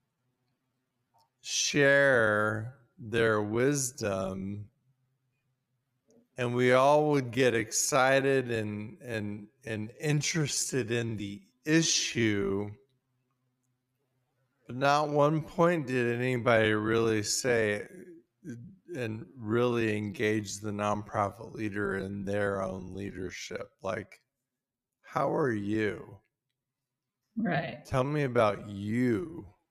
share their wisdom, and we all would get excited and, and and interested in the issue. But not one point did anybody really say and really engage the nonprofit leader in their own leadership, like how are you right tell me about you